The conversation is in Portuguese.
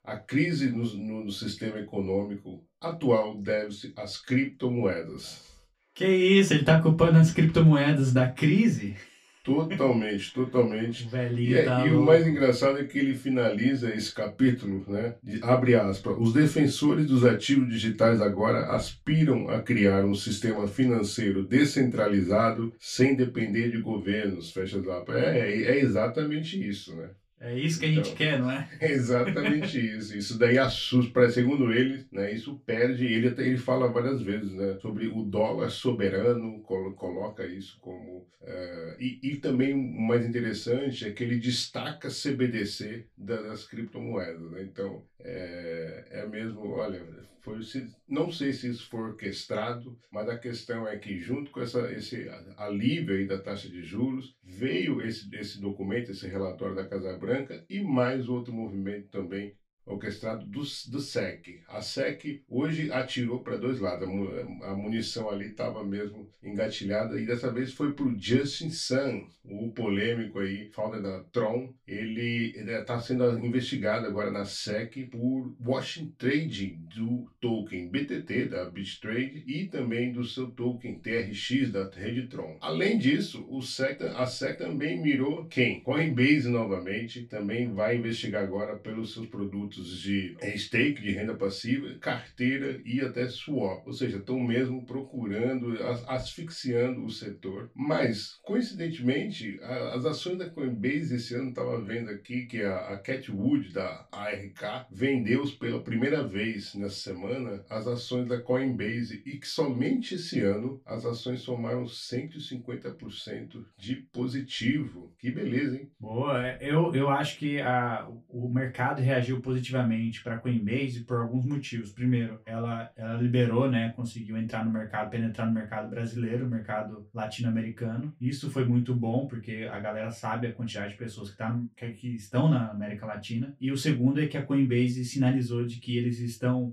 a crise no, no, no sistema econômico atual deve-se às criptomoedas. Que isso, ele está culpando as criptomoedas da crise? totalmente, totalmente o e, tá e o mais engraçado é que ele finaliza esse capítulo, né? De, abre aspas, os defensores dos ativos digitais agora aspiram a criar um sistema financeiro descentralizado sem depender de governos. fecha aspas é, é é exatamente isso, né? É isso que a então, gente quer, não é? Exatamente isso. Isso daí assusta, segundo eles, né? Isso perde ele até ele fala várias vezes né, sobre o dólar soberano, colo, coloca isso como. Uh, e, e também o mais interessante é que ele destaca CBDC da, das criptomoedas, né? Então. É, é mesmo, olha, foi, não sei se isso foi orquestrado, mas a questão é que junto com essa, esse alívio aí da taxa de juros, veio esse, esse documento, esse relatório da Casa Branca e mais outro movimento também. Orquestrado do, do SEC. A SEC hoje atirou para dois lados. A munição ali estava mesmo engatilhada e dessa vez foi para o Justin Sun, o polêmico aí, founder da Tron. Ele está sendo investigado agora na SEC por Washington Trading do token BTT, da BitTrade, e também do seu token TRX da rede Tron. Além disso, o SEC, a SEC também mirou quem? Coinbase novamente também vai investigar agora pelos seus produtos. De stake, de renda passiva, carteira e até swap. Ou seja, estão mesmo procurando, as, asfixiando o setor. Mas, coincidentemente, a, as ações da Coinbase, esse ano, estava vendo aqui que a, a Catwood da ARK vendeu pela primeira vez nessa semana as ações da Coinbase e que somente esse ano as ações somaram 150% de positivo. Que beleza, hein? Boa. Eu, eu acho que a, o mercado reagiu positivamente para a Coinbase por alguns motivos. Primeiro, ela, ela liberou, né? Conseguiu entrar no mercado, penetrar no mercado brasileiro, no mercado latino-americano. Isso foi muito bom, porque a galera sabe a quantidade de pessoas que, tá no, que, que estão na América Latina. E o segundo é que a Coinbase sinalizou de que eles estão